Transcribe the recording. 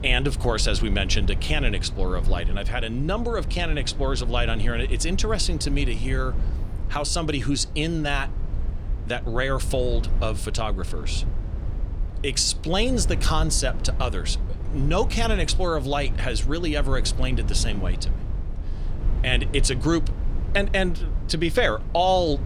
and of course as we mentioned a canon explorer of light and i've had a number of canon explorers of light on here and it's interesting to me to hear how somebody who's in that that rare fold of photographers explains the concept to others no canon explorer of light has really ever explained it the same way to me and it's a group and and to be fair, all